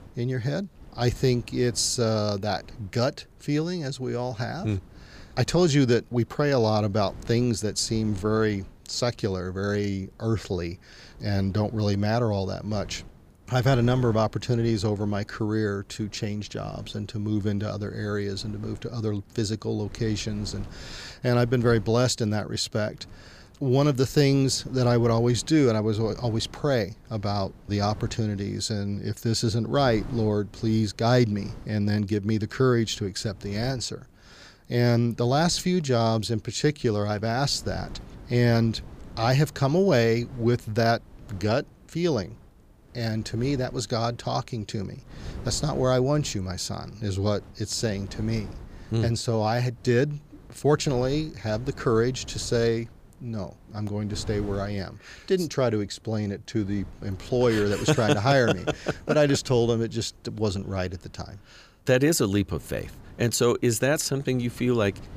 in your head. I think it's uh, that gut feeling, as we all have. Mm. I told you that we pray a lot about things that seem very secular, very earthly, and don't really matter all that much. I've had a number of opportunities over my career to change jobs and to move into other areas and to move to other physical locations, and and I've been very blessed in that respect. One of the things that I would always do, and I would always pray about the opportunities, and if this isn't right, Lord, please guide me, and then give me the courage to accept the answer. And the last few jobs in particular, I've asked that, and I have come away with that gut feeling. And to me, that was God talking to me. That's not where I want you, my son, is what it's saying to me. Mm. And so I did fortunately have the courage to say, no, I'm going to stay where I am. Didn't try to explain it to the employer that was trying to hire me, but I just told him it just wasn't right at the time. That is a leap of faith, and so is that something you feel like